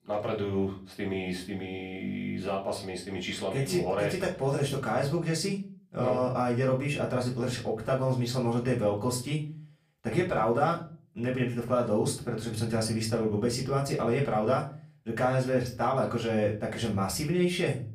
napredujú s tými, s tými zápasmi, s tými číslami keď idú si, hore. Keď si tak pozrieš to KSV, kde si no. a ide robíš a teraz si pozrieš oktagon v zmysle možno tej veľkosti, tak je pravda, nebudem ti to vkladať do úst, pretože by som ťa teda asi vystavil bez situácii, ale je pravda, že KSV je stále akože masívnejšie